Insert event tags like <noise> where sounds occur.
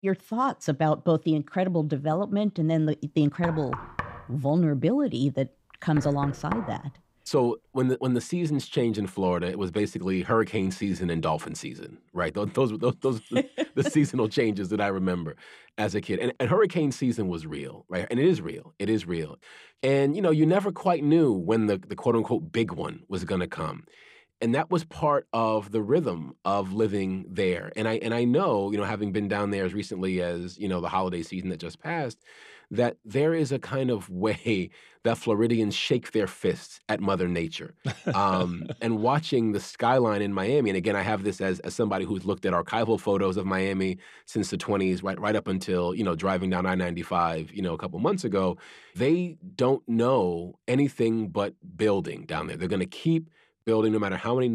your thoughts about both the incredible development and then the, the incredible vulnerability that comes alongside that? So when the, when the seasons change in Florida, it was basically hurricane season and dolphin season, right? Those those those, those <laughs> the, the seasonal changes that I remember as a kid, and and hurricane season was real, right? And it is real, it is real, and you know you never quite knew when the the quote unquote big one was going to come. And that was part of the rhythm of living there. And I and I know, you know, having been down there as recently as you know the holiday season that just passed, that there is a kind of way that Floridians shake their fists at Mother Nature. Um, <laughs> and watching the skyline in Miami, and again, I have this as, as somebody who's looked at archival photos of Miami since the twenties, right right up until you know driving down I ninety five, you know, a couple months ago. They don't know anything but building down there. They're going to keep. Building, no matter how many